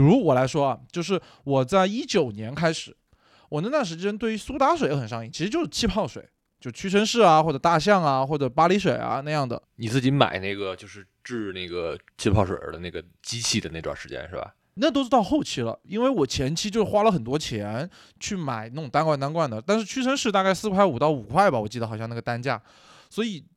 如我来说啊，就是我在一九年开始，我那段时间对于苏打水很上瘾，其实就是气泡水，就屈臣氏啊或者大象啊或者巴黎水啊那样的。你自己买那个就是制那个气泡水的那个机器的那段时间是吧？那都是到后期了，因为我前期就花了很多钱去买那种单罐单罐的，但是屈臣氏大概四块五到五块吧，我记得好像那个单价，所以